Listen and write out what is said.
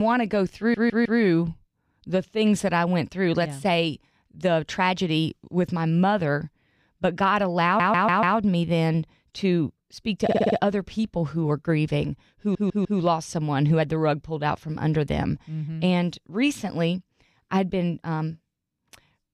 want to go through. The things that I went through, let's yeah. say the tragedy with my mother, but God allowed me then to speak to other people who were grieving, who lost someone, who had the rug pulled out from under them. Mm-hmm. And recently, I'd been um,